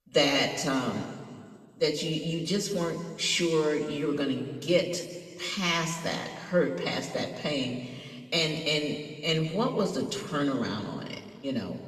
that um that you you just weren't sure you were going to get past that hurt past that pain and and and what was the turnaround on it you know